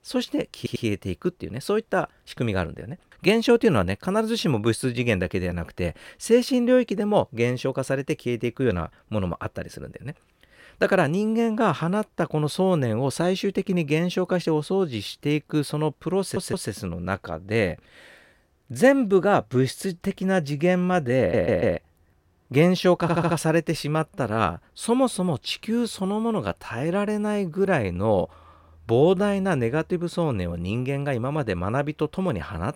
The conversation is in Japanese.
そして消えていくっていうね、そういった仕組みがあるんだよね。現象というのはね、必ずしも物質次元だけではなくて、精神領域でも現象化されて消えていくようなものもあったりするんだよね。だから人間が放ったこの想念を最終的に現象化してお掃除していくそのプロセスの中で、全部が物質的な次元まで現象化されてしまったら、そもそも地球そのものが耐えられないぐらいの膨大なネガティブ想念を人間が今まで学びと共に放